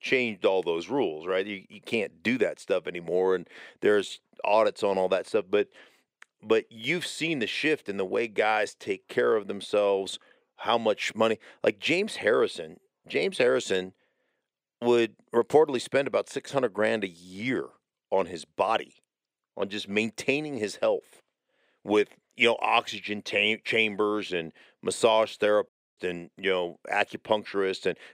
changed all those rules, right? You, you can't do that stuff anymore and there's audits on all that stuff, but but you've seen the shift in the way guys take care of themselves, how much money. Like James Harrison, James Harrison would reportedly spend about 600 grand a year on his body on just maintaining his health with you know oxygen tam- chambers and massage therapist and you know acupuncturist and